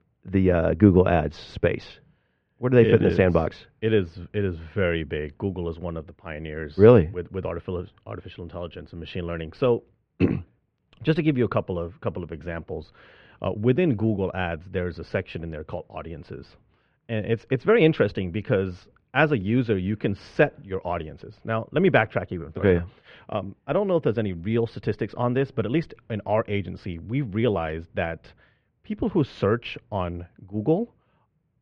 the uh, Google Ads space? Where do they it fit in is, the sandbox? It is it is very big. Google is one of the pioneers. Really? Uh, with with artificial, artificial intelligence and machine learning. So... Just to give you a couple of couple of examples, uh, within Google Ads, there's a section in there called audiences, and it's it's very interesting because as a user, you can set your audiences. Now, let me backtrack even. Okay. Yeah. Um, I don't know if there's any real statistics on this, but at least in our agency, we've realized that people who search on Google